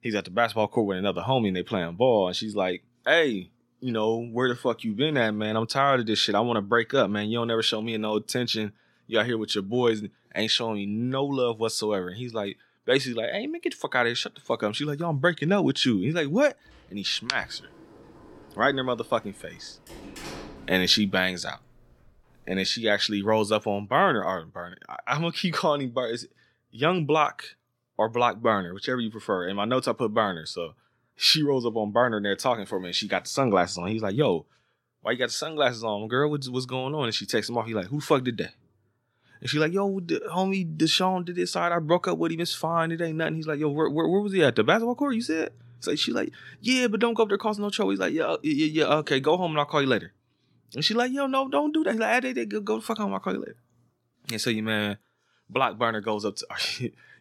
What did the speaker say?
He's at the basketball court with another homie and they playing ball. And she's like, hey, you know, where the fuck you been at, man? I'm tired of this shit. I want to break up, man. You don't ever show me no attention. You out here with your boys, and ain't showing me no love whatsoever. And he's like, basically, like, hey, man, get the fuck out of here. Shut the fuck up. She's like, yo, I'm breaking up with you. And he's like, what? And he smacks her right in her motherfucking face. And then she bangs out. And then she actually rolls up on Burner. burner. I, I'm going to keep calling him Burner. Young Block or Block Burner, whichever you prefer. In my notes, I put Burner. So she rolls up on Burner and they're talking for me. And she got the sunglasses on. He's like, yo, why you got the sunglasses on? Girl, what's, what's going on? And she takes him off. He's like, who fucked it that?" She like, yo, the homie Deshaun did this side. I broke up with him. It's fine. It ain't nothing. He's like, yo, where, where, where was he at? The basketball court? You said? So she's like, yeah, but don't go up there Cause no trouble. He's like, yeah, yeah, yeah. Okay, go home and I'll call you later. And she's like, yo, no, don't do that. He like, I did, did Go the fuck home. I'll call you later. And so, you man, Blockburner Burner goes up to,